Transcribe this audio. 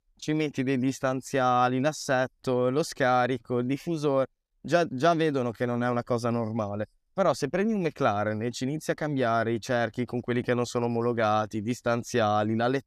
ci metti dei distanziali in assetto, lo scarico, il diffusore, già, già vedono che non è una cosa normale, però se prendi un McLaren e ci inizi a cambiare i cerchi con quelli che non sono omologati, i distanziali,